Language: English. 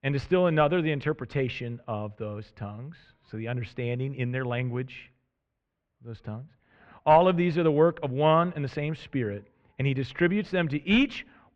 and is still another the interpretation of those tongues so the understanding in their language those tongues all of these are the work of one and the same spirit and he distributes them to each